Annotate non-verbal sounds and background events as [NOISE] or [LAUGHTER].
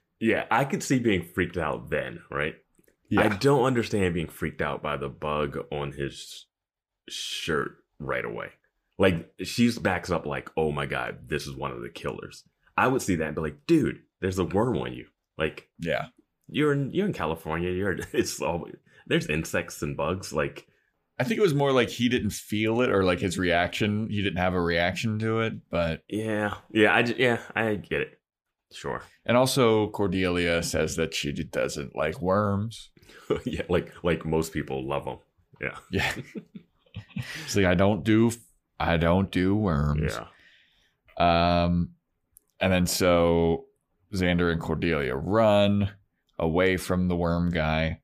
Yeah, I could see being freaked out then, right? Yeah. I don't understand being freaked out by the bug on his shirt right away. Like she backs up, like, Oh my God, this is one of the killers. I would see that and be like, Dude. There's a worm on you, like yeah. You're in you in California. You're it's all there's insects and bugs. Like I think it was more like he didn't feel it or like his reaction. He didn't have a reaction to it, but yeah, yeah, I yeah, I get it. Sure. And also Cordelia says that she doesn't like worms. [LAUGHS] yeah, like like most people love them. Yeah, yeah. See, [LAUGHS] like, I don't do I don't do worms. Yeah. Um, and then so. Xander and Cordelia run away from the worm guy.